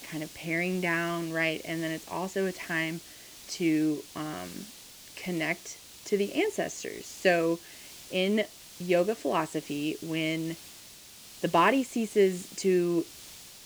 kind of paring down right and then it's also a time to um connect to the ancestors. So in yoga philosophy when the body ceases to